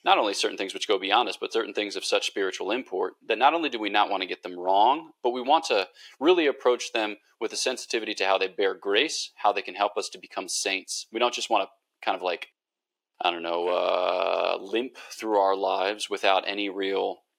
not only certain things which go beyond us, but certain things of such spiritual import that not only do we not want to get them wrong, but we want to really approach them with a sensitivity to how they bear grace, how they can help us to become saints. We don't just want to kind of like, I don't know, uh, limp through our lives without any real